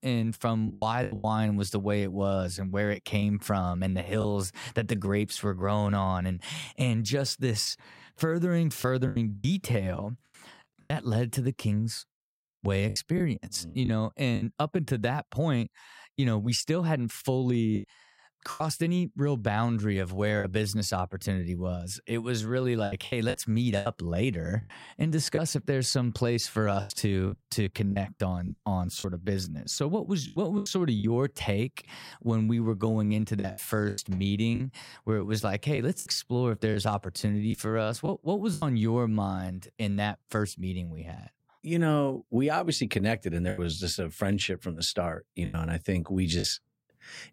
and from why the wine was the way it was and where it came from and the hills that the grapes were grown on and and just this furthering, furthering detail that led to the king's way experience, you know, and up until that point, you know, we still hadn't fully crossed any real boundary of where a business opportunity was. It was really like, hey, let's meet up later and discuss if there's some place for us to to connect on on sort of business. So what was what was sort of your take when we were going into that first meeting where it was like, hey, let's explore if there's opportunity for us? What, what was on your mind in that first meeting we had? You know, we obviously connected, and there was just a friendship from the start. You know, and I think we